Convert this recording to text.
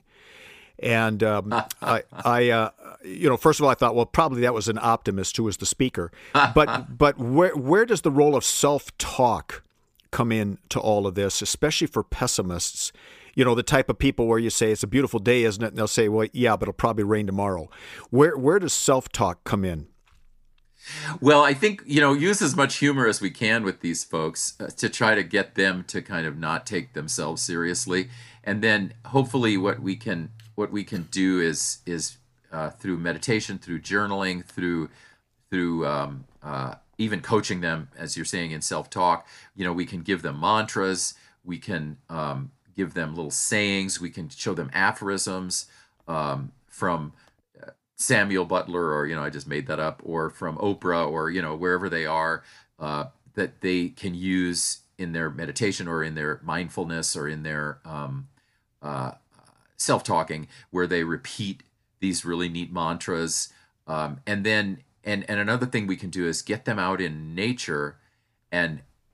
And um, I, I uh, you know, first of all, I thought, Well, probably that was an optimist who was the speaker. But but where where does the role of self talk? come in to all of this especially for pessimists you know the type of people where you say it's a beautiful day isn't it And they'll say well yeah but it'll probably rain tomorrow where where does self talk come in well i think you know use as much humor as we can with these folks to try to get them to kind of not take themselves seriously and then hopefully what we can what we can do is is uh, through meditation through journaling through through um uh Even coaching them, as you're saying, in self talk, you know, we can give them mantras, we can um, give them little sayings, we can show them aphorisms um, from Samuel Butler, or, you know, I just made that up, or from Oprah, or, you know, wherever they are uh, that they can use in their meditation or in their mindfulness or in their um, uh, self talking, where they repeat these really neat mantras. um, And then and, and another thing we can do is get them out in nature and